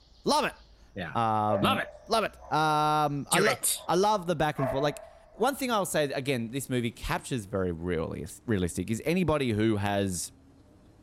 Love it. Yeah. Um, love it. Love it. Um, do I, it. I love the back and forth. Like, one thing I'll say, again, this movie captures very realis- realistic is anybody who has